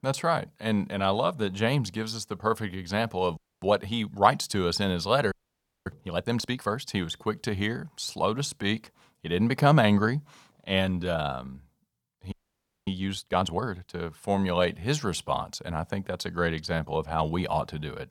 That's right, and and I love that James gives us the perfect example of what he writes to us in his letter. He let them speak first. He was quick to hear, slow to speak. He didn't become angry, and um, he used God's word to formulate his response. And I think that's a great example of how we ought to do it